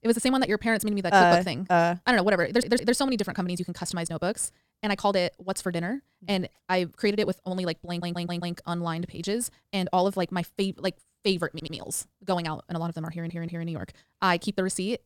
It was the same one that your parents made me that cookbook uh, thing. Uh, I don't know. Whatever. There's so many different companies you can customize notebooks, and I called it "What's for Dinner," and I created it with only like blank, unlined pages, and all of like my favorite, like favorite meals going out, and a lot of them are here in New York. I keep the receipt